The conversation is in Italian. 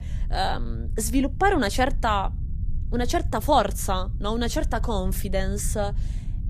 sviluppare una certa, una certa forza, no? una certa confidence,